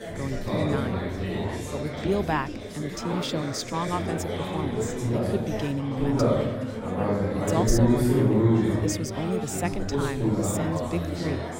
going 3-9. But with Beal back and the team showing strong offensive performance, they could be gaining momentum. It's also worth noting that this was only the second time that the Suns' big 3